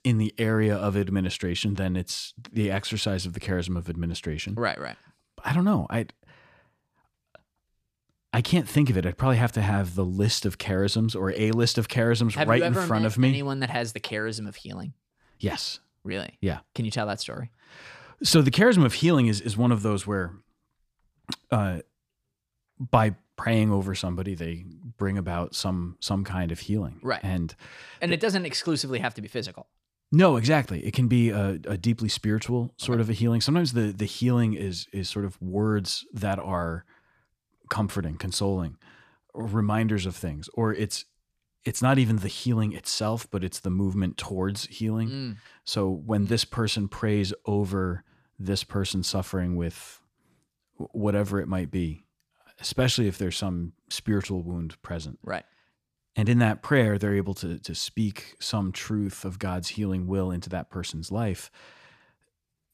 in the area of administration, then it's the exercise of the charism of administration. Right. Right. I don't know. I. I can't think of it. I'd probably have to have the list of charisms or a list of charisms have right in front met of me. Anyone that has the charism of healing? Yes. Really? Yeah. Can you tell that story? So, the charism of healing is, is one of those where uh, by praying over somebody, they bring about some some kind of healing. Right. And, and it, th- it doesn't exclusively have to be physical. No, exactly. It can be a, a deeply spiritual sort okay. of a healing. Sometimes the the healing is is sort of words that are comforting consoling reminders of things or it's it's not even the healing itself but it's the movement towards healing mm. so when this person prays over this person suffering with whatever it might be, especially if there's some spiritual wound present right and in that prayer they're able to, to speak some truth of God's healing will into that person's life.